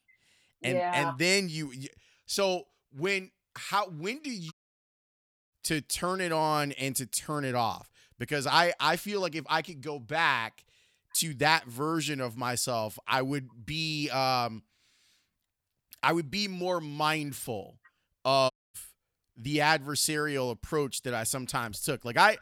and yeah. and then you, you. So when how when do you to turn it on and to turn it off? Because I I feel like if I could go back to that version of myself, I would be um. I would be more mindful of the adversarial approach that I sometimes took. Like I,